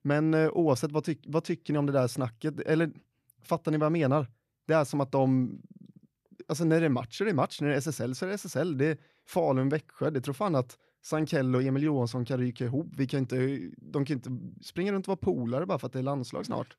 Men oavsett, vad, ty, vad tycker ni om det där snacket? Eller fattar ni vad jag menar? Det är som att de, Alltså när det är match så det är det match, när det är SSL så är det SSL, det är Falun-Växjö, det tror fan att Sankello och Emil Johansson kan ryka ihop, Vi kan inte, de kan inte springa runt och vara polare bara för att det är landslag snart.